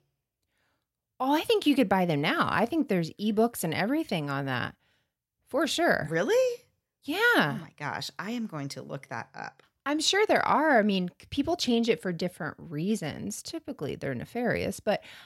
Oh, I think you could buy them now. I think there's ebooks and everything on that. For sure. Really? Yeah. Oh my gosh, I am going to look that up. I'm sure there are. I mean, people change it for different reasons. Typically they're nefarious, but